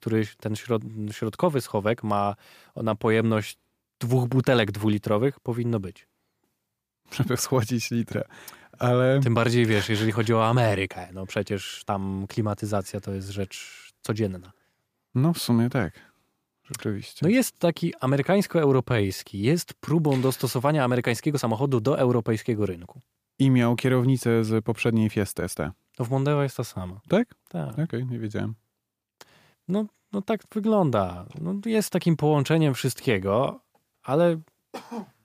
ten środ, środkowy schowek ma na pojemność dwóch butelek dwulitrowych, powinno być? Żeby schłodzić litrę, Ale tym bardziej, wiesz, jeżeli chodzi o Amerykę, no przecież tam klimatyzacja to jest rzecz codzienna. No w sumie tak. No jest taki amerykańsko-europejski, jest próbą dostosowania amerykańskiego samochodu do europejskiego rynku. I miał kierownicę z poprzedniej Fiesta ST. No w Mondewa jest ta sama. Tak? Tak. Okej, okay, nie wiedziałem. No, no tak wygląda. No jest takim połączeniem wszystkiego, ale,